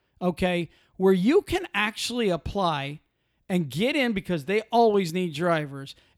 okay, where you can actually apply and get in because they always need drivers